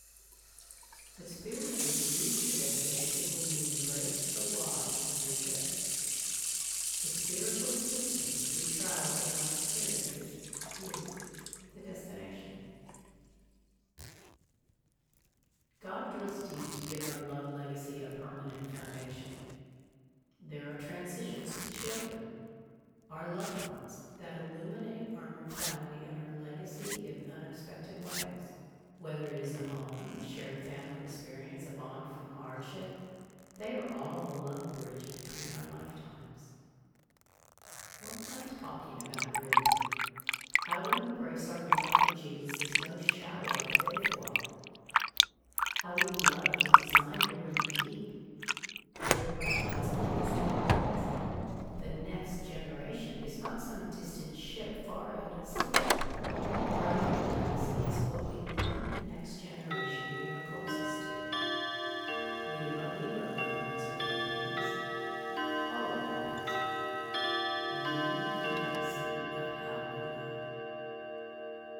But spiritually, you reach your destination when you embrace the why of your trip. The spiritual distance we travel in our experiences is the destination. God drills deep to give our love legacy a permanent foundation. There are transitions with children, our loved ones, that illuminate our mortality and our legacy in unexpected ways. Whether it is a home, a shared family experience, a bond from hardship, they are all a love bridge between our lifetimes. What am I talking about, really? How we embrace our love for Jesus is no shallow faith walk. How we love is designed to run deep, girded by God's legacy pilings. The next generation is not some distant ship far out at sea. Our love legacy is what we leave the next generation we are closest to. We do not leave our loved ones' earthly things. All of that passes. We leave the legacy of how we love.